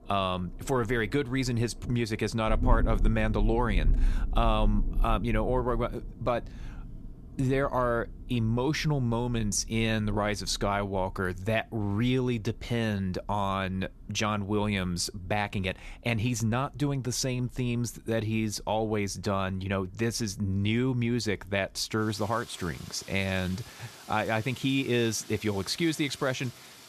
um, for a very good reason. His music is not a part of The Mandalorian, um, um, you know. Or, but there are emotional moments in the rise of skywalker that really depend on john williams backing it and he's not doing the same themes that he's always done you know this is new music that stirs the heartstrings and i, I think he is if you'll excuse the expression